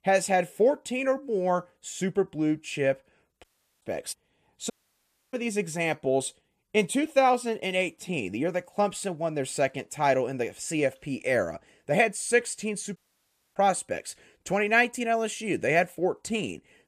has had 14 or more super blue chip prospects. so some of these examples, in 2018, the year that clemson won their second title in the cfp era, they had 16 super prospects. 2019, lsu, they had 14.